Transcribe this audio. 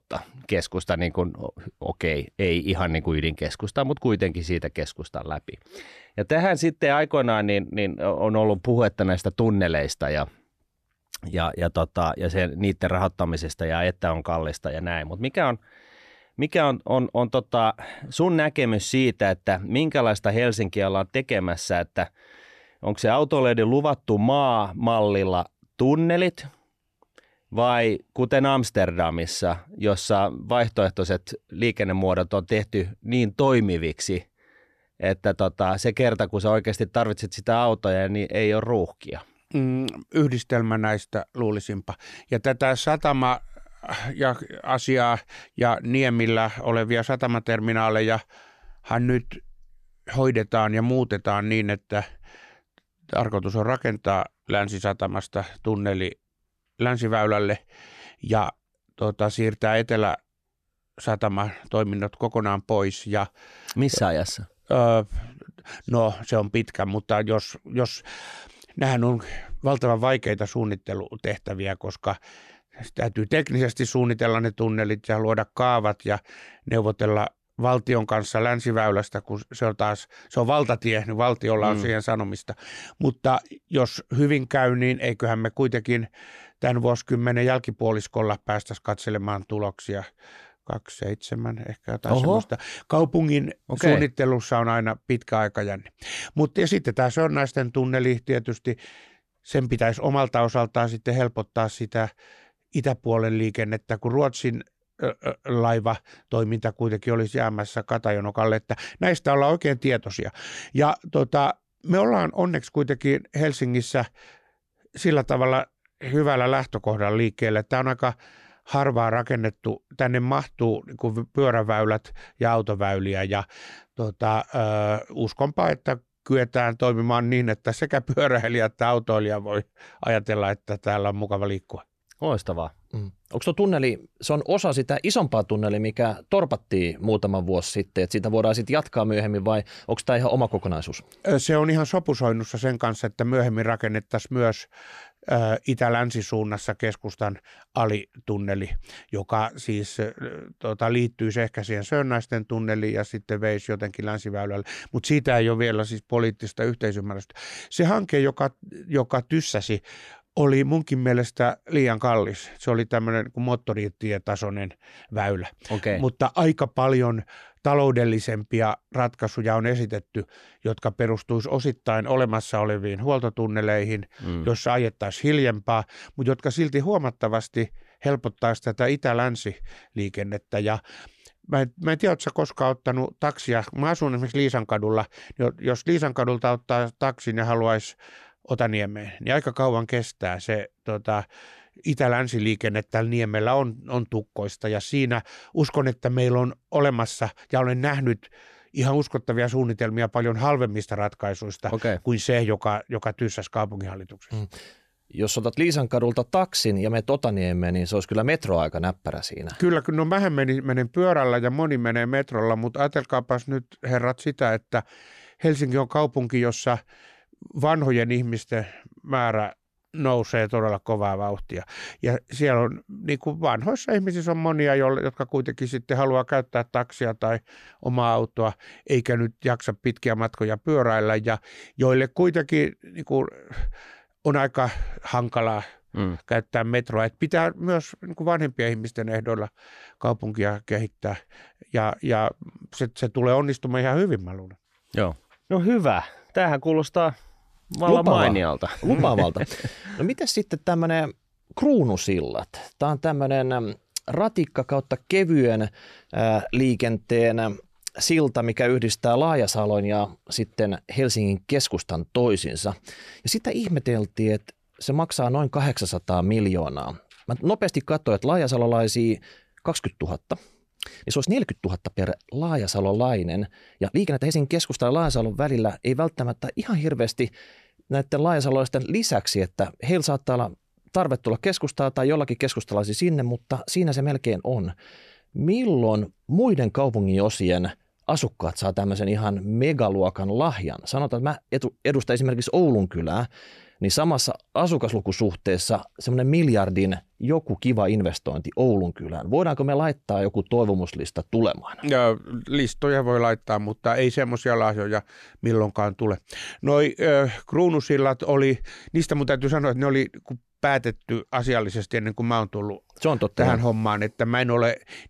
Keskusta niin okei, okay, ei ihan niin kuin mutta kuitenkin siitä keskustan läpi. Ja tähän sitten aikoinaan niin, niin on ollut puhetta näistä tunneleista ja, ja, ja, tota, ja se, niiden rahoittamisesta ja että on kallista ja näin. Mutta mikä on, mikä on, on, on tota sun näkemys siitä, että minkälaista Helsinkiä ollaan tekemässä, että Onko se autoleiden luvattu maamallilla tunnelit, vai kuten Amsterdamissa, jossa vaihtoehtoiset liikennemuodot on tehty niin toimiviksi, että tota, se kerta, kun sä oikeasti tarvitset sitä autoja, niin ei ole ruuhkia? Mm, yhdistelmä näistä luulisinpa. Ja tätä satama-asiaa ja, ja Niemillä olevia satamaterminaaleja nyt hoidetaan ja muutetaan niin, että tarkoitus on rakentaa länsisatamasta tunneli länsiväylälle ja tuota, siirtää etelä satama kokonaan pois. Ja, Missä ajassa? Ö, no, se on pitkä, mutta jos, jos nähän on valtavan vaikeita suunnittelutehtäviä, koska täytyy teknisesti suunnitella ne tunnelit ja luoda kaavat ja neuvotella valtion kanssa länsiväylästä, kun se on taas, se on valtatie, niin valtiolla on siihen sanomista, hmm. mutta jos hyvin käy, niin eiköhän me kuitenkin tämän vuosikymmenen jälkipuoliskolla päästäisiin katselemaan tuloksia, 2.7. ehkä jotain Oho. sellaista. Kaupungin okay. suunnittelussa on aina pitkä aika Mutta ja sitten tämä sörnäisten tunneli, tietysti sen pitäisi omalta osaltaan sitten helpottaa sitä itäpuolen liikennettä, kun Ruotsin laivatoiminta kuitenkin olisi jäämässä katajonokalle, että näistä ollaan oikein tietoisia. Ja tota, me ollaan onneksi kuitenkin Helsingissä sillä tavalla hyvällä lähtökohdalla liikkeelle. Tämä on aika harvaa rakennettu. Tänne mahtuu niin pyöräväylät ja autoväyliä. Ja tota, ö, uskonpa, että kyetään toimimaan niin, että sekä pyöräilijä että autoilija voi ajatella, että täällä on mukava liikkua. Loistavaa. Onko tuo tunneli, se on osa sitä isompaa tunnelia, mikä torpattiin muutama vuosi sitten, että siitä voidaan sitten jatkaa myöhemmin vai onko tämä ihan oma kokonaisuus? Se on ihan sopusoinnussa sen kanssa, että myöhemmin rakennettaisiin myös Itä-Länsi-suunnassa keskustan alitunneli, joka siis tota, liittyisi ehkä siihen Sönnäisten tunneliin ja sitten veisi jotenkin länsiväylälle, mutta siitä ei ole vielä siis poliittista yhteisymmärrystä. Se hanke, joka, joka tyssäsi oli munkin mielestä liian kallis. Se oli tämmöinen niin motoritietasonen väylä. Okay. Mutta aika paljon taloudellisempia ratkaisuja on esitetty, jotka perustuisi osittain olemassa oleviin huoltotunneleihin, mm. jossa ajettaisiin hiljempaa, mutta jotka silti huomattavasti helpottaisivat tätä itä-länsiliikennettä. Ja mä, en, mä en tiedä, että sä koskaan ottanut taksia. Mä asun esimerkiksi Liisankadulla. Jos Liisankadulta ottaa taksin niin ja haluaisi Otaniemeen, niin aika kauan kestää se, että tota, itä-länsiliikenne tällä Niemellä on, on tukkoista. Ja siinä uskon, että meillä on olemassa, ja olen nähnyt ihan uskottavia suunnitelmia paljon halvemmista ratkaisuista okay. kuin se, joka, joka tyyssä kaupunginhallituksessa. Mm. Jos otat Liisan kadulta taksin ja me totaniemme, niin se olisi kyllä metroaika aika näppärä siinä. Kyllä, kyllä. No vähän menen pyörällä ja moni menee metrolla, mutta ajatelkaapas nyt, herrat, sitä, että Helsinki on kaupunki, jossa vanhojen ihmisten määrä nousee todella kovaa vauhtia. Ja siellä on, niin kuin vanhoissa ihmisissä on monia, jotka kuitenkin sitten haluaa käyttää taksia tai omaa autoa, eikä nyt jaksa pitkiä matkoja pyöräillä. Ja joille kuitenkin, niin kuin, on aika hankalaa mm. käyttää metroa. Että pitää myös niin kuin vanhempien ihmisten ehdoilla kaupunkia kehittää. Ja, ja se, se tulee onnistumaan ihan hyvin, mä luulen. Joo. No hyvä. tähän kuulostaa Lamainialta. Lupaava, no miten sitten tämmöinen kruunusillat? Tämä on tämmöinen ratikka-kautta kevyen liikenteen silta, mikä yhdistää Laajasalon ja sitten Helsingin keskustan toisinsa. Ja sitä ihmeteltiin, että se maksaa noin 800 miljoonaa. Mä nopeasti katsoin, että Laajasalalaisia 20 000 niin se olisi 40 000 per laajasalolainen. Ja liikennettä Helsingin keskustan ja laajasalon välillä ei välttämättä ihan hirveästi näiden laajasaloisten lisäksi, että heillä saattaa olla tarvetta keskustaa tai jollakin keskustalaisi sinne, mutta siinä se melkein on. Milloin muiden kaupungin osien asukkaat saa tämmöisen ihan megaluokan lahjan? Sanotaan, että mä edustan esimerkiksi Oulun kylää, niin samassa asukaslukusuhteessa semmoinen miljardin joku kiva investointi Oulun kylään. Voidaanko me laittaa joku toivomuslista tulemaan? Ja listoja voi laittaa, mutta ei semmoisia lahjoja milloinkaan tule. Noi ö, kruunusillat oli, niistä mun täytyy sanoa, että ne oli päätetty asiallisesti ennen kuin mä oon tullut Se on totta tähän hommaan. Että mä en ole